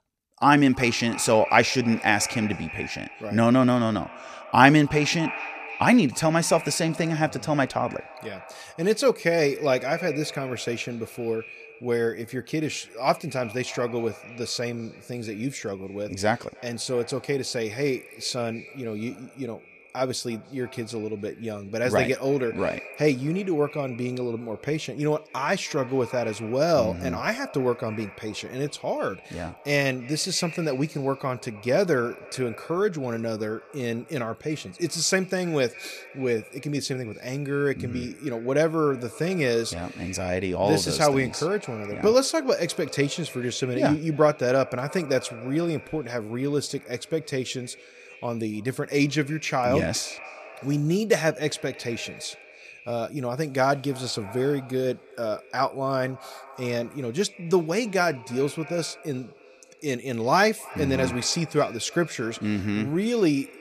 I'm impatient, so I shouldn't ask him to be patient. Right. No, no, no, no, no. I'm impatient. I need to tell myself the same thing I have to tell my toddler. Yeah. And it's okay. Like, I've had this conversation before where if your kid is, sh- oftentimes they struggle with the same things that you've struggled with. Exactly. And so it's okay to say, hey, son, you know, you, you know, Obviously, your kid's a little bit young, but as right. they get older, right? Hey, you need to work on being a little bit more patient. You know what? I struggle with that as well, mm-hmm. and I have to work on being patient, and it's hard. Yeah. And this is something that we can work on together to encourage one another in in our patients. It's the same thing with with it can be the same thing with anger. It can mm-hmm. be you know whatever the thing is. Yeah. Anxiety. All this of is how things. we encourage one another. Yeah. But let's talk about expectations for just a minute. Yeah. You, you brought that up, and I think that's really important to have realistic expectations on the different age of your child yes we need to have expectations uh, you know i think god gives us a very good uh, outline and you know just the way god deals with us in in in life mm-hmm. and then as we see throughout the scriptures mm-hmm. really